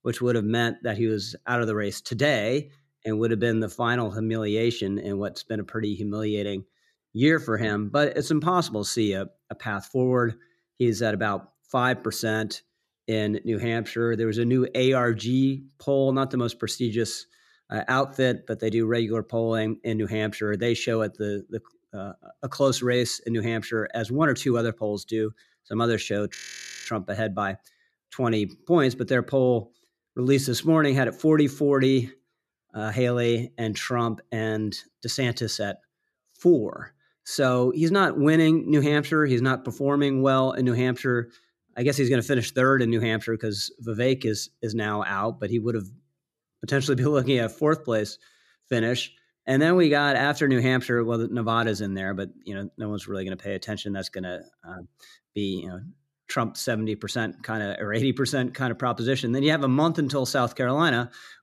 which would have meant that he was out of the race today and would have been the final humiliation in what's been a pretty humiliating year for him. But it's impossible to see a, a path forward. He's at about 5% in New Hampshire. There was a new ARG poll, not the most prestigious. Uh, outfit but they do regular polling in new hampshire they show at the the uh, a close race in new hampshire as one or two other polls do some others show trump ahead by 20 points but their poll released this morning had it 40-40 uh, haley and trump and desantis at four so he's not winning new hampshire he's not performing well in new hampshire i guess he's going to finish third in new hampshire because vivek is, is now out but he would have Potentially be looking at a fourth place finish, and then we got after New Hampshire. Well, Nevada's in there, but you know, no one's really going to pay attention. That's going to uh, be you know, Trump seventy percent kind of or eighty percent kind of proposition. Then you have a month until South Carolina,